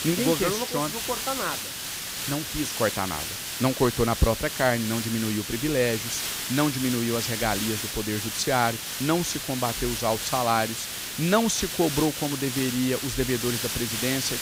Ninguém o governo questiona. Não conseguiu cortar nada. Não quis cortar nada. Não cortou na própria carne, não diminuiu privilégios, não diminuiu as regalias do poder judiciário, não se combateu os altos salários, não se cobrou como deveria os devedores da presidência,